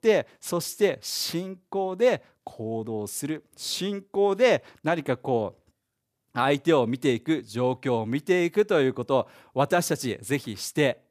てそして信仰で行動する信仰で何かこう相手ををを見見てていいいくく状況を見ていくととうことを私たちぜひね